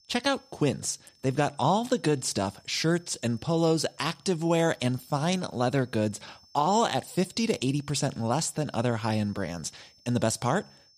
Check out Quince. They've got all the good stuff shirts and polos, activewear, and fine leather goods. All at 50 to 80% less than other high end brands. And the best part,